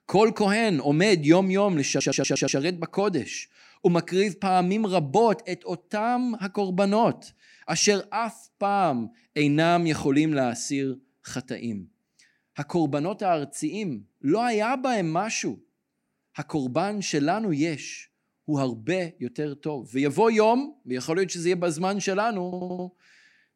כל כהן עומד יום יום לשרת בקודש ומקריב פעמים רבות את אותם הקורבנות אשר אף פעם אינם יכולים להסיר חטאים. הקורבנות הארציים, לא היה בהם משהו. הקורבן שלנו יש, הוא הרבה יותר טוב. ויבוא יום, ויכול להיות שזה יהיה בזמן שלנו,